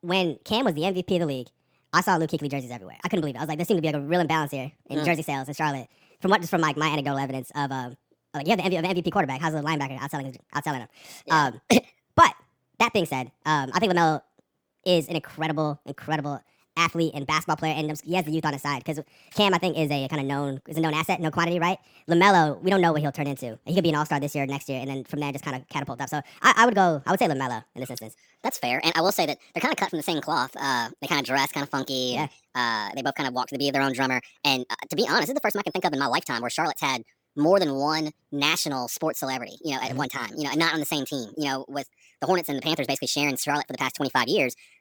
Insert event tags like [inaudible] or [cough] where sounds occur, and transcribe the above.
when Cam was the MVP of the league, I saw Lou Keekly jerseys everywhere. I couldn't believe it. I was like, there seemed to be like a real imbalance here in hmm. jersey sales in Charlotte. From what just from my, my anecdotal evidence of um like you have the MVP of MVP quarterback, how's the linebacker outselling his outselling him? Yeah. Um [laughs] but that being said. Um, I think Lamelo is an incredible, incredible athlete and basketball player. And he has the youth on his side because Cam, I think, is a, a kind of known is a known asset, no quantity, right? Lamelo, we don't know what he'll turn into. He could be an all-star this year, next year, and then from there just kind of catapult up. So I, I would go I would say Lamelo in this instance. That's fair. And I will say that they're kind of cut from the same cloth. Uh they kind of dress kind of funky. Yeah. Uh, they both kind of walked to the beat of their own drummer, and uh, to be honest, this is the first time I can think of in my lifetime where Charlotte's had more than one national sports celebrity, you know, at Mm -hmm. one time, you know, and not on the same team, you know, with the Hornets and the Panthers basically sharing Charlotte for the past 25 years.